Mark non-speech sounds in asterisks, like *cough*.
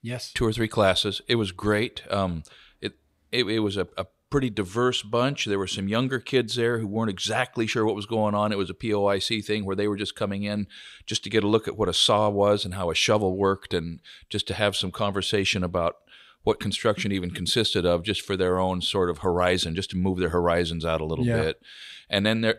Yes, two or three classes. It was great. Um, it, it it was a, a Pretty diverse bunch. There were some younger kids there who weren't exactly sure what was going on. It was a POIC thing where they were just coming in, just to get a look at what a saw was and how a shovel worked, and just to have some conversation about what construction *laughs* even consisted of, just for their own sort of horizon, just to move their horizons out a little yeah. bit. And then there.